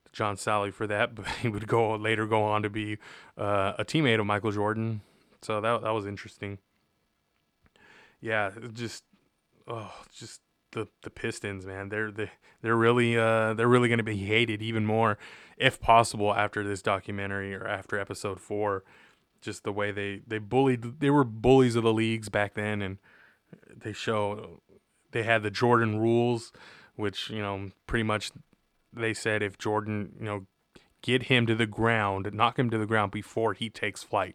John Sally for that. But he would go later, go on to be uh, a teammate of Michael Jordan. So that that was interesting. Yeah, just oh, just. The, the pistons, man. They're they're really uh, they're really gonna be hated even more if possible after this documentary or after episode four. Just the way they, they bullied they were bullies of the leagues back then and they show they had the Jordan rules, which, you know, pretty much they said if Jordan, you know, get him to the ground, knock him to the ground before he takes